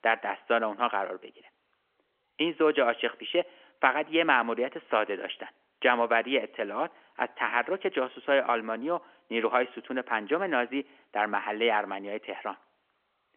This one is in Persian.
در دستان اونها قرار بگیره. این زوج عاشق پیشه فقط یه مأموریت ساده داشتن جمعوری اطلاعات از تحرک جاسوس های آلمانی و نیروهای ستون پنجم نازی در محله ارمنیای تهران